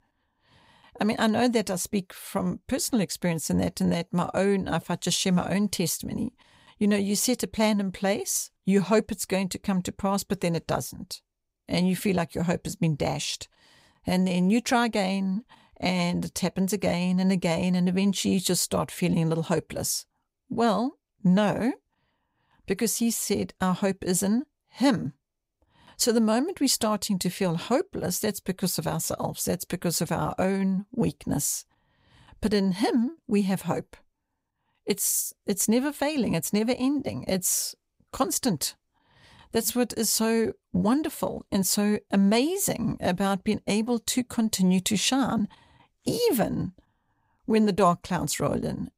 i mean, i know that i speak from personal experience in that, and that my own, if i just share my own testimony, you know, you set a plan in place, you hope it's going to come to pass, but then it doesn't, and you feel like your hope has been dashed. and then you try again, and it happens again and again, and eventually you just start feeling a little hopeless. well, no, because he said our hope is in him. So the moment we're starting to feel hopeless, that's because of ourselves. That's because of our own weakness. But in him, we have hope. It's, it's never failing, it's never ending, it's constant. That's what is so wonderful and so amazing about being able to continue to shine, even when the dark clouds roll in.